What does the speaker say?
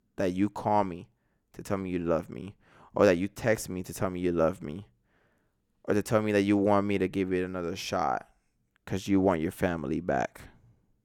that you call me to tell me you love me or that you text me to tell me you love me or to tell me that you want me to give it another shot because you want your family back.